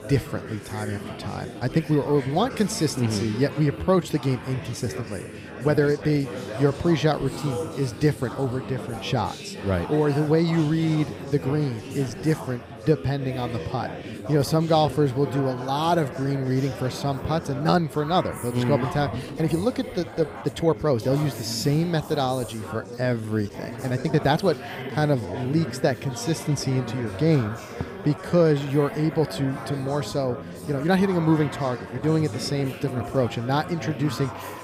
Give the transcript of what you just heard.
differently time after time. I think we, are, or we want consistency, mm-hmm. yet we approach the game inconsistently. Whether it be your pre-shot routine is different over different shots, right. Or the way you read the green is different depending on the putt. You know, some golfers will do a lot of green reading for some putts and none for another. They'll just mm-hmm. go up and tap. And if you look at the, the, the tour pros, they'll use the same methodology for everything and i think that that's what kind of leaks that consistency into your game because you're able to to more so you know you're not hitting a moving target you're doing it the same different approach and not introducing